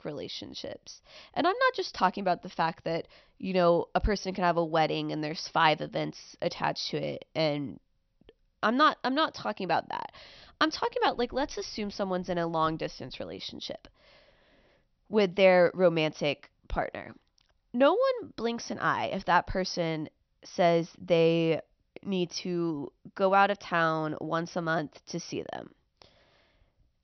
relationships and i'm not just talking about the fact that you know a person can have a wedding and there's five events attached to it and i'm not i'm not talking about that i'm talking about like let's assume someone's in a long distance relationship with their romantic partner no one blinks an eye if that person says they need to go out of town once a month to see them